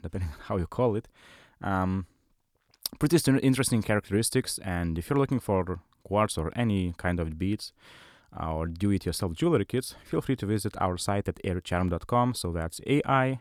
depending on how you call it. Um, pretty st- interesting characteristics, and if you're looking for quartz or any kind of beads, or do-it-yourself jewelry kits, feel free to visit our site at aircharm.com. So that's